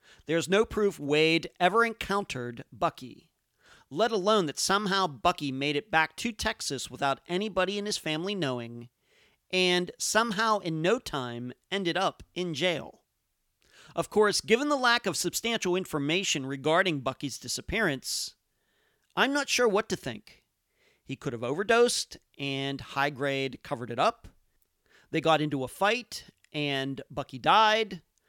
there's no proof Wade ever encountered Bucky. Let alone that somehow Bucky made it back to Texas without anybody in his family knowing, and somehow in no time ended up in jail. Of course, given the lack of substantial information regarding Bucky's disappearance, I'm not sure what to think. He could have overdosed, and high grade covered it up. They got into a fight, and Bucky died.